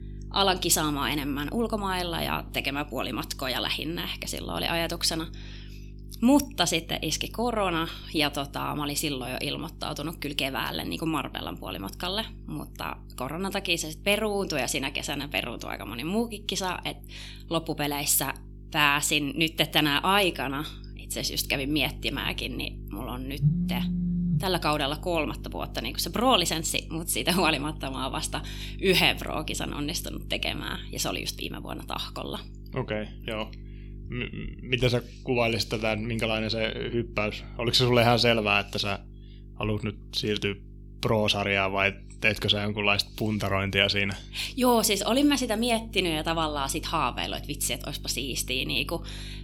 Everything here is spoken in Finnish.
alan kisaamaan enemmän ulkomailla ja tekemään puolimatkoja lähinnä ehkä silloin oli ajatuksena. Mutta sitten iski korona, ja tota, mä olin silloin jo ilmoittautunut kyllä keväälle, niin kuin Marvellan puolimatkalle, mutta koronan takia se sitten ja siinä kesänä peruuntui aika moni muukin kisa, että loppupeleissä pääsin nyt tänä aikana, itse asiassa just kävin miettimäänkin, niin mulla on nyt tällä kaudella kolmatta vuotta niin se pro mutta siitä huolimatta mä oon vasta yhden pro onnistunut tekemään, ja se oli just viime vuonna tahkolla. Okei, okay, joo. M- mitä sä kuvailisit tätä, minkälainen se hyppäys, oliko se sulle ihan selvää, että sä haluat nyt siirtyä pro vai teetkö sä jonkunlaista puntarointia siinä? Joo, siis olin mä sitä miettinyt ja tavallaan haaveillut, että vitsi, että olisipa siistiä niin